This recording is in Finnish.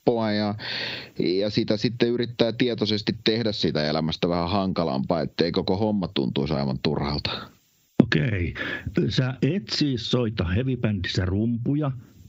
ja, ja sitä sitten yrittää tietoisesti tehdä siitä elämästä vähän hankalampaa, ettei koko homma tuntuisi aivan turhalta. Okei. Okay. Sä et siis soita rumpuja